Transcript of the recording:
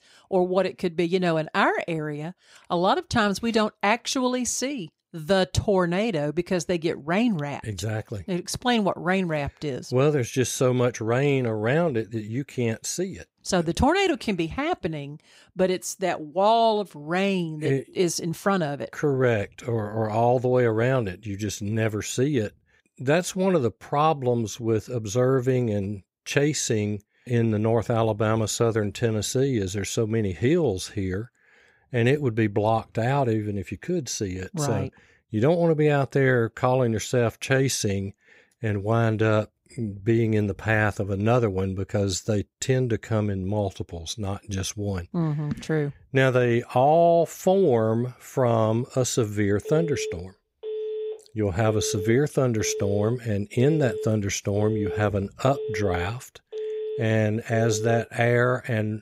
or what it could be. You know, in our area, a lot of times we don't actually see the tornado because they get rain wrapped. Exactly. Explain what rain wrapped is. Well, there's just so much rain around it that you can't see it so the tornado can be happening but it's that wall of rain that it, is in front of it correct or, or all the way around it you just never see it that's one of the problems with observing and chasing in the north alabama southern tennessee is there's so many hills here and it would be blocked out even if you could see it right. so you don't want to be out there calling yourself chasing and wind up being in the path of another one, because they tend to come in multiples, not just one. Mm-hmm, true. Now they all form from a severe thunderstorm. You'll have a severe thunderstorm, and in that thunderstorm, you have an updraft, and as that air and